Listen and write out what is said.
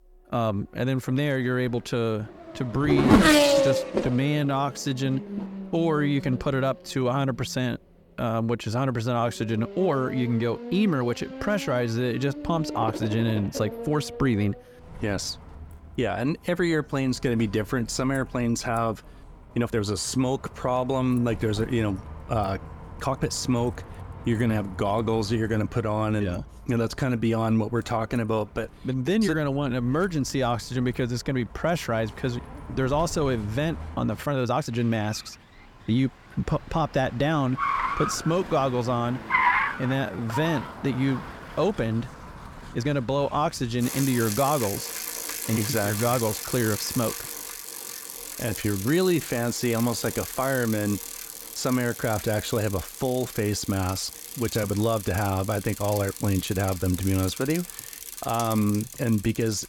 um, and then from there you're able to to breathe just demand oxygen or you can put it up to 100%, um, which is 100% oxygen, or you can go EMER, which it pressurizes it. It just pumps oxygen and it's like forced breathing. Yes. Yeah. And every airplane is going to be different. Some airplanes have, you know, if there's a smoke problem, like there's a, you know, uh, cockpit smoke, you're going to have goggles that you're going to put on. And, yeah. you know, that's kind of beyond what we're talking about. But and then so- you're going to want an emergency oxygen because it's going to be pressurized because, there's also a vent on the front of those oxygen masks that you can p- pop that down, put smoke goggles on, and that vent that you opened is going to blow oxygen into your goggles and exactly. keep your goggles clear of smoke. And if you're really fancy, almost like a fireman, some aircraft actually have a full face mask, which I would love to have. I think all airplanes should have them, to be honest with you. Um, and because